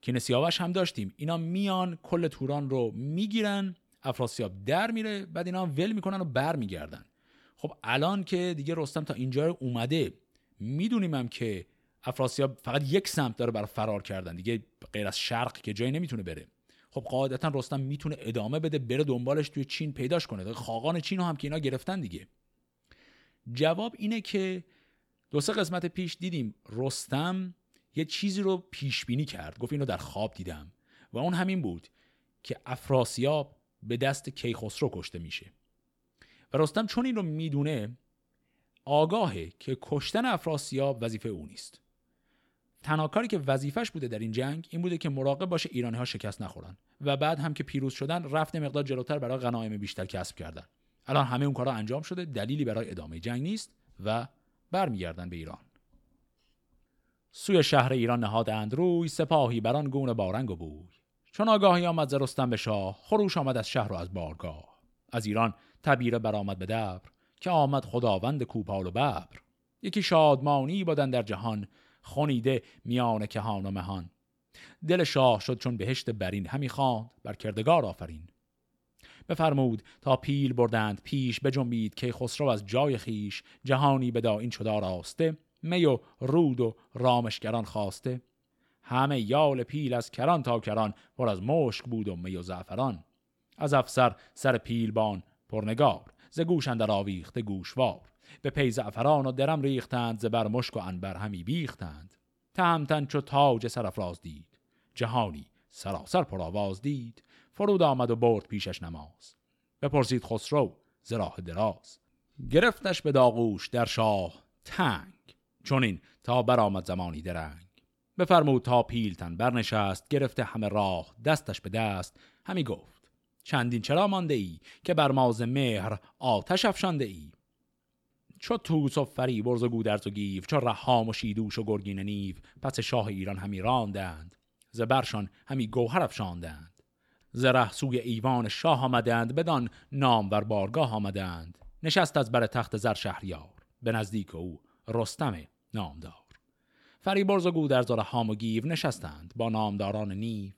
کینسیاوش هم داشتیم اینا میان کل توران رو میگیرن افراسیاب در میره بعد اینا ول میکنن و برمیگردن خب الان که دیگه رستم تا اینجا اومده میدونیم هم که افراسیاب فقط یک سمت داره برای فرار کردن دیگه غیر از شرق که جایی نمیتونه بره خب قاعدتا رستم میتونه ادامه بده بره دنبالش توی چین پیداش کنه خاقان چین ها هم که اینا گرفتن دیگه جواب اینه که دو سه قسمت پیش دیدیم رستم یه چیزی رو پیش بینی کرد گفت اینو در خواب دیدم و اون همین بود که افراسیاب به دست کیخسرو کشته میشه و رستم چون این رو میدونه آگاهه که کشتن افراسیا وظیفه اون نیست تنها کاری که وظیفش بوده در این جنگ این بوده که مراقب باشه ایرانی ها شکست نخورن و بعد هم که پیروز شدن رفت مقدار جلوتر برای غنایم بیشتر کسب کردن الان همه اون کارا انجام شده دلیلی برای ادامه جنگ نیست و برمیگردن به ایران سوی شهر ایران نهادند روی سپاهی بران گونه بارنگ و بوی چون آگاهی آمد رستم به شاه خروش آمد از شهر و از بارگاه از ایران تبیره برآمد به دبر که آمد خداوند کوپال و ببر یکی شادمانی بودن در جهان خونیده میان که و مهان دل شاه شد چون بهشت برین همی خواند بر کردگار آفرین بفرمود تا پیل بردند پیش بجنبید که خسرو از جای خیش جهانی بدا این چدا راسته می و رود و رامشگران خواسته همه یال پیل از کران تا کران پر از مشک بود و می و زعفران از افسر سر پیلبان پرنگار ز گوش اندر آویخت گوشوار به پیز زعفران و درم ریختند ز بر و انبر همی بیختند تهمتن چو تاج سرفراز دید جهانی سراسر پر آواز دید فرود آمد و برد پیشش نماز بپرسید خسرو ز راه دراز گرفتش به داغوش در شاه تنگ چون این تا برآمد زمانی درنگ بفرمود تا پیلتن برنشست گرفته همه راه دستش به دست همی گفت چندین چرا مانده ای که بر ماز مهر آتش افشانده ای چو توس و فری برز و گودرز و گیف چو رحام و شیدوش و گرگین نیف پس شاه ایران همی راندند ز برشان همی گوهر افشاندند ز ره سوی ایوان شاه آمدند بدان نام بر بارگاه آمدند نشست از بر تخت زر شهریار به نزدیک او رستم نامدار فری برز و گودرز و رحام و گیف نشستند با نامداران نیف